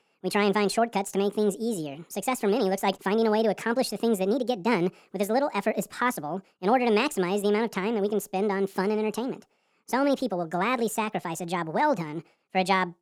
We try and find shortcuts to make things easier. Success for many looks like finding a way to accomplish the things that need to get done with as little effort as possible in order to maximize the amount of time that we can spend on fun and entertainment. So many people will gladly sacrifice a job well done for a job